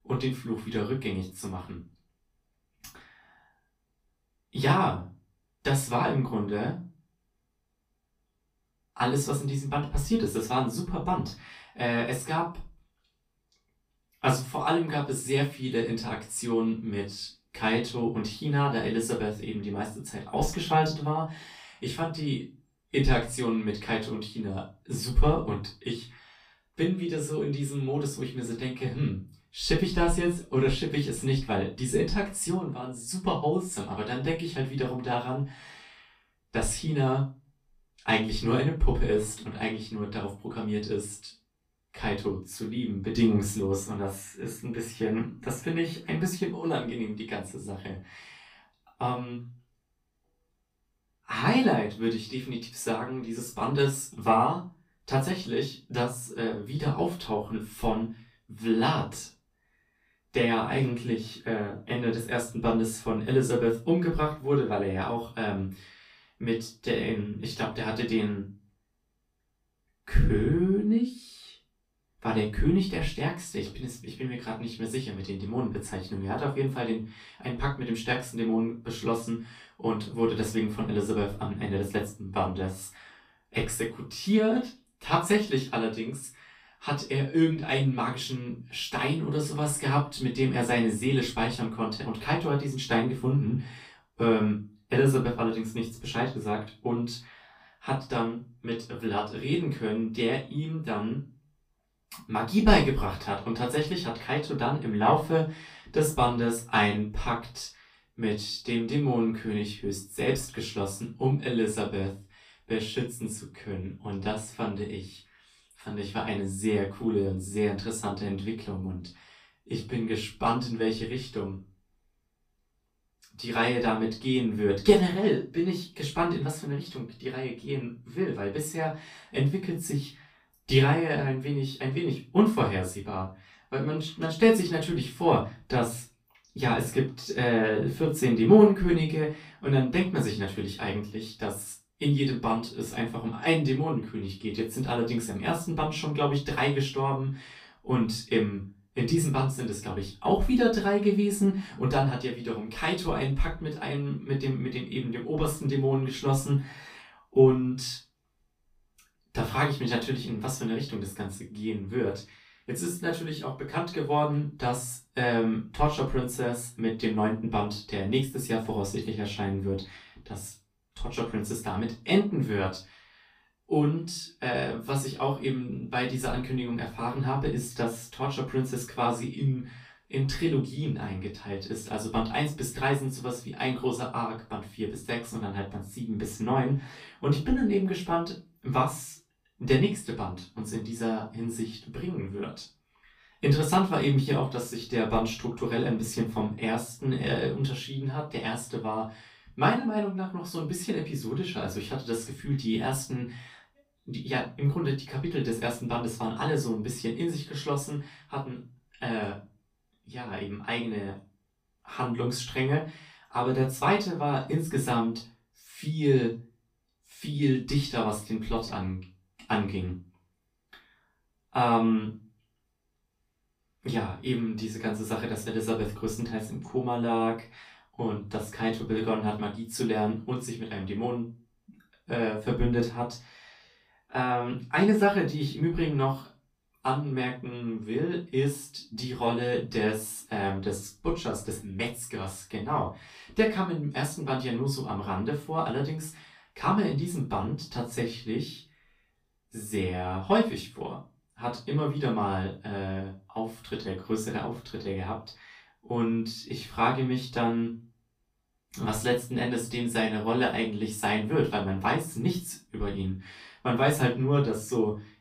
und den Fluch wieder rückgängig zu machen. Ja, das war im Grunde alles, was in diesem Band passiert ist. Das war ein super Band. Äh, es gab, also vor allem gab es sehr viele Interaktionen mit Kaito und China, da Elisabeth eben die meiste Zeit ausgeschaltet war. Ich fand die Interaktionen mit Kaito und China super und ich bin wieder so in diesem Modus, wo ich mir so denke, hm, Schippe ich das jetzt oder schippe ich es nicht? Weil diese Interaktionen waren super wholesome. Aber dann denke ich halt wiederum daran, dass China eigentlich nur eine Puppe ist und eigentlich nur darauf programmiert ist, Kaito zu lieben, bedingungslos. Und das ist ein bisschen, das finde ich ein bisschen unangenehm, die ganze Sache. Ähm, Highlight würde ich definitiv sagen, dieses Bandes war tatsächlich das äh, Wiederauftauchen von Vlad der ja eigentlich äh, Ende des ersten Bandes von Elizabeth umgebracht wurde, weil er ja auch ähm, mit den, ich glaube, der hatte den König. War der König der Stärkste? Ich bin, es, ich bin mir gerade nicht mehr sicher mit den Dämonenbezeichnungen. Er hat auf jeden Fall den, einen Pakt mit dem stärksten Dämonen beschlossen und wurde deswegen von Elizabeth am Ende des letzten Bandes exekutiert. Tatsächlich allerdings. Hat er irgendeinen magischen Stein oder sowas gehabt, mit dem er seine Seele speichern konnte? Und Kaito hat diesen Stein gefunden. Ähm, Elisabeth allerdings nichts Bescheid gesagt und hat dann mit Vlad reden können, der ihm dann Magie beigebracht hat. Und tatsächlich hat Kaito dann im Laufe des Bandes einen Pakt mit dem Dämonenkönig höchst selbst geschlossen, um Elisabeth beschützen zu können. Und das fand ich fand ich war eine sehr coole und sehr interessante Entwicklung und ich bin gespannt in welche Richtung die Reihe damit gehen wird generell bin ich gespannt in was für eine Richtung die Reihe gehen will weil bisher entwickelt sich die Reihe ein wenig ein wenig unvorhersehbar weil man man stellt sich natürlich vor dass ja es gibt äh, 14 Dämonenkönige und dann denkt man sich natürlich eigentlich dass In jedem Band es einfach um einen Dämonenkönig geht. Jetzt sind allerdings im ersten Band schon, glaube ich, drei gestorben. Und in diesem Band sind es, glaube ich, auch wieder drei gewesen. Und dann hat ja wiederum Kaito einen Pakt mit einem, mit dem, mit dem eben dem obersten Dämonen geschlossen. Und da frage ich mich natürlich, in was für eine Richtung das Ganze gehen wird. Jetzt ist natürlich auch bekannt geworden, dass ähm, Torture Princess mit dem neunten Band, der nächstes Jahr voraussichtlich erscheinen wird, dass Torture Princess damit enden wird. Und äh, was ich auch eben bei dieser Ankündigung erfahren habe, ist, dass Torture Princess quasi in, in Trilogien eingeteilt ist. Also Band 1 bis 3 sind sowas wie ein großer Arg, Band 4 bis 6 und dann halt Band 7 bis 9. Und ich bin dann eben gespannt, was der nächste Band uns in dieser Hinsicht bringen wird. Interessant war eben hier auch, dass sich der Band strukturell ein bisschen vom ersten äh, unterschieden hat. Der erste war... Meiner Meinung nach noch so ein bisschen episodischer. Also ich hatte das Gefühl, die ersten, die, ja im Grunde die Kapitel des ersten Bandes waren alle so ein bisschen in sich geschlossen, hatten, äh, ja eben eigene Handlungsstränge. Aber der zweite war insgesamt viel, viel dichter, was den Plot an, anging. Ähm, ja, eben diese ganze Sache, dass Elisabeth größtenteils im Koma lag. Und dass Kaito Bilgon hat Magie zu lernen und sich mit einem Dämon äh, verbündet hat. Ähm, eine Sache, die ich im Übrigen noch anmerken will, ist die Rolle des, ähm, des Butchers, des Metzgers. Genau. Der kam im ersten Band ja nur so am Rande vor. Allerdings kam er in diesem Band tatsächlich sehr häufig vor. Hat immer wieder mal äh, Auftritte, größere Auftritte gehabt. Und ich frage mich dann was letzten Endes dem seine Rolle eigentlich sein wird, weil man weiß nichts über ihn. Man weiß halt nur, dass so